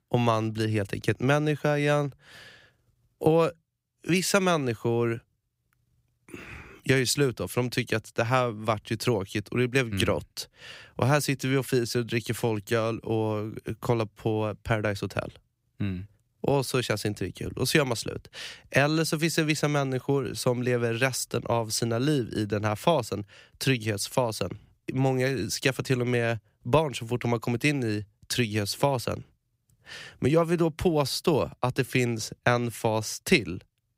och man blir helt enkelt människa igen. Och vissa människor gör ju slut då, för de tycker att det här vart ju tråkigt och det blev mm. grått. Och här sitter vi och fiskar och dricker folköl och kollar på Paradise Hotel. Mm. Och så känns det inte riktigt kul. Och så gör man slut. Eller så finns det vissa människor som lever resten av sina liv i den här fasen, trygghetsfasen. Många skaffar till och med barn så fort de har kommit in i trygghetsfasen. Men jag vill då påstå att det finns en fas till. Mm.